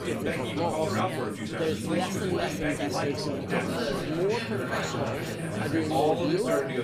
difficult laws. There's less and less investors doing property. More professionals are doing more deals,